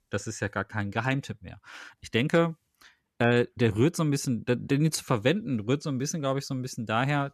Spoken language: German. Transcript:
Das ist ja gar kein Geheimtipp mehr. Ich denke, der rührt so ein bisschen, den nicht zu verwenden, rührt so ein bisschen, glaube ich, so ein bisschen daher,